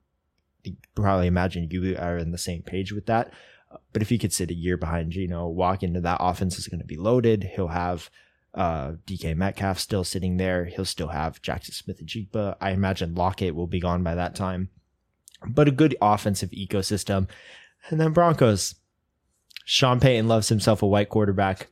You probably imagine you are in the same page with that. But if he could sit a year behind Gino, walk into that offense is going to be loaded. He'll have, uh, DK Metcalf still sitting there. He'll still have Jackson Smith and Jeepa. I imagine Lockett will be gone by that time. But a good offensive ecosystem. And then Broncos. Sean Payton loves himself a white quarterback.